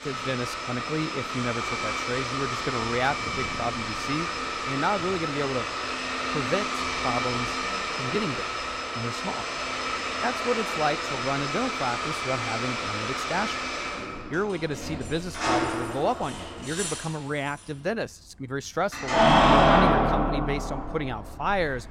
dentist clinically. If you never took x-rays, you were just going to react to big problems you see, and you're not really going to be able to prevent problems from getting big when they're small. That's what it's like to run a dental practice without having an analytics dashboard. You're only going to see the business problems when they blow up on you, and you're going to become a reactive dentist. It's going to be very stressful where you're running your company based on putting out fires,